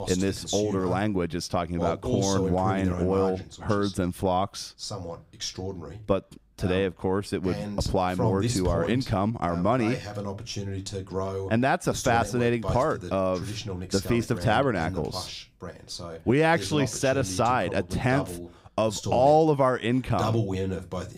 in this older language, it's talking about corn, wine, oil, herds, and flocks. But today, of course, it would apply more to our income, our money. And that's a fascinating part of the Feast of Tabernacles. We actually set aside a tenth of all of our income